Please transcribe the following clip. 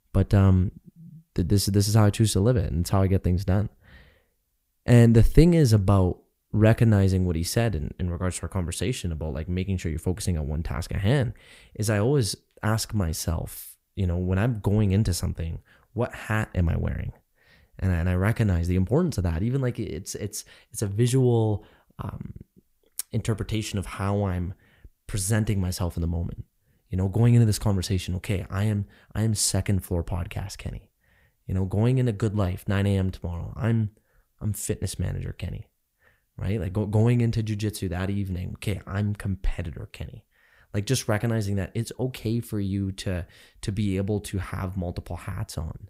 but um, this is this is how I choose to live it, and it's how I get things done. And the thing is about recognizing what he said, in, in regards to our conversation about like making sure you're focusing on one task at hand, is I always ask myself, you know, when I'm going into something, what hat am I wearing, and I, and I recognize the importance of that. Even like it's it's it's a visual um interpretation of how I'm presenting myself in the moment you know going into this conversation okay i am i am second floor podcast kenny you know going into good life 9 a.m tomorrow i'm i'm fitness manager kenny right like go, going into jujitsu that evening okay i'm competitor kenny like just recognizing that it's okay for you to to be able to have multiple hats on